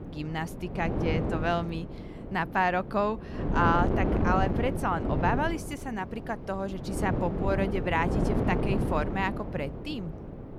gymnastika, kde je to veľmi na pár rokov. Uh, tak ale predsa len obávali ste sa napríklad toho, že či sa po pôrode vrátite v takej forme ako predtým?